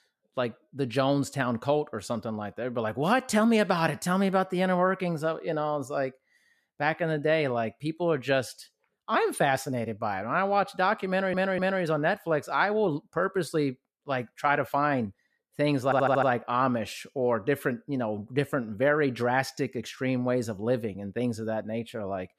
like the Jonestown cult or something like that. be like, what? Tell me about it. Tell me about the inner workings of you know it's like back in the day, like people are just I'm fascinated by it. When I watch documentaries on Netflix, I will purposely like try to find Things like Amish or different, you know, different very drastic, extreme ways of living and things of that nature. Like,